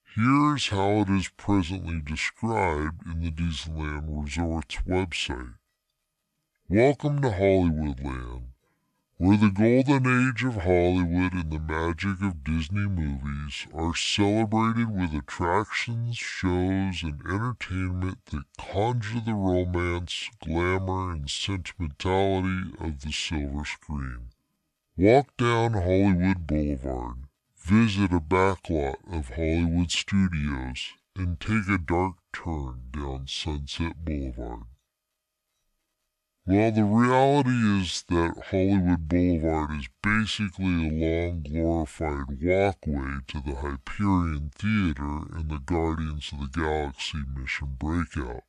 Here is how it is presently described in the Disneyland Resort's website. Welcome to Hollywoodland, where the golden age of Hollywood and the magic of Disney movies are celebrated with attractions, shows, and entertainment that conjure the romance, glamour, and sentimentality of the silver screen. Walk down Hollywood Boulevard, visit a backlot of Hollywood studios, and take a dark turn down Sunset Boulevard. Well, the reality is that Hollywood Boulevard is basically a long glorified walkway to the Hyperion Theater and the Guardians of the Galaxy mission